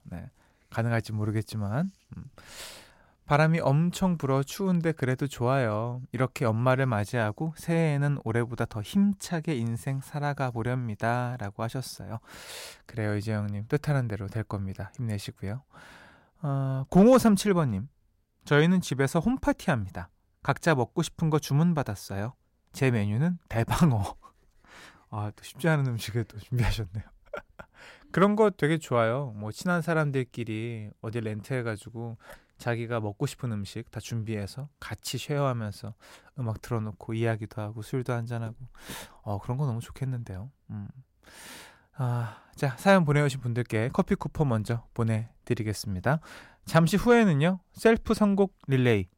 네. 가능할지 모르겠지만 음. 바람이 엄청 불어 추운데 그래도 좋아요 이렇게 엄마를 맞이하고 새해에는 올해보다 더 힘차게 인생 살아가 보렵니다 라고 하셨어요 그래요 이재영 님뜻하는 대로 될 겁니다 힘내시고요 어, 0537번 님 저희는 집에서 홈파티 합니다 각자 먹고 싶은 거 주문 받았어요 제 메뉴는 대방어 아, 또 쉽지 않은 음식을 또 준비하셨네요. 그런 거 되게 좋아요. 뭐, 친한 사람들끼리 어디 렌트해가지고 자기가 먹고 싶은 음식 다 준비해서 같이 쉐어하면서 음악 틀어놓고 이야기도 하고 술도 한잔하고. 어, 그런 거 너무 좋겠는데요. 음. 아, 자, 사연 보내오신 분들께 커피쿠폰 먼저 보내드리겠습니다. 잠시 후에는요, 셀프 선곡 릴레이.